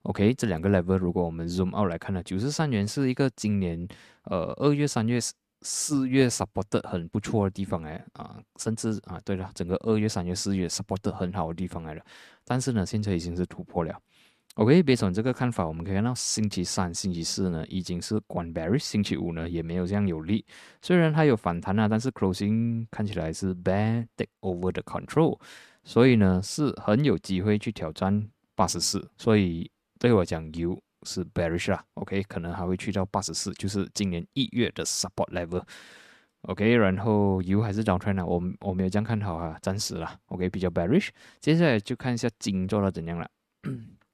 OK，这两个 Level 如果我们 Zoom out 来看呢，九十三元是一个今年呃二月、三月、四月 Support 的很不错的地方诶，啊，甚至啊对了，整个二月、三月、四月 Support 的很好的地方来了，但是呢现在已经是突破了。OK，Based on 这个看法，我们可以看到星期三、星期四呢已经是关 b e b a r s y 星期五呢也没有这样有利。虽然它有反弹啊，但是 Closing 看起来是 Bear take over the control，所以呢是很有机会去挑战八十四。所以对我讲，油是 Bearish 啦。OK，可能还会去到八十四，就是今年一月的 Support level。OK，然后油还是涨穿了，我我没有这样看好啊。暂时啦。OK，比较 Bearish。接下来就看一下金做的怎样了。